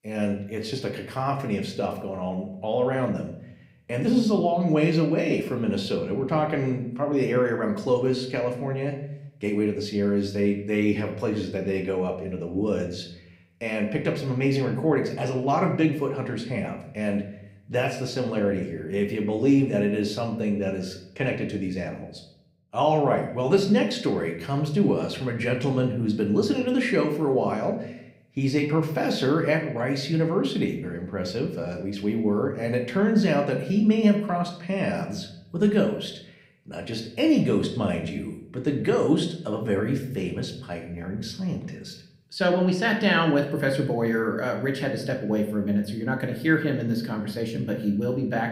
and it's just a cacophony of stuff going on all around them and this is a long ways away from Minnesota we're talking probably the area around Clovis California gateway to the sierras they they have places that they go up into the woods and picked up some amazing recordings as a lot of bigfoot hunters have and that's the similarity here if you believe that it is something that is connected to these animals all right well this next story comes to us from a gentleman who's been listening to the show for a while he's a professor at rice university very impressive uh, at least we were and it turns out that he may have crossed paths with a ghost not just any ghost, mind you, but the ghost of a very famous pioneering scientist. So, when we sat down with Professor Boyer, uh, Rich had to step away for a minute. So, you're not going to hear him in this conversation, but he will be